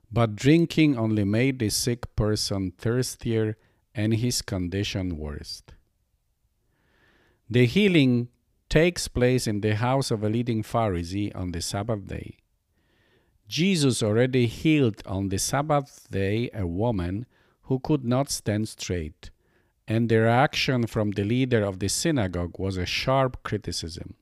But drinking only made the sick person thirstier and his condition worse. The healing takes place in the house of a leading Pharisee on the Sabbath day. Jesus already healed on the Sabbath day a woman who could not stand straight, and the reaction from the leader of the synagogue was a sharp criticism.